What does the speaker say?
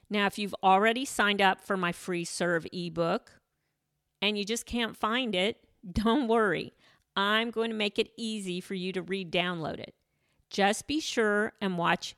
now if you've already signed up for my free serve ebook and you just can't find it, don't worry. I'm going to make it easy for you to re-download it. Just be sure and watch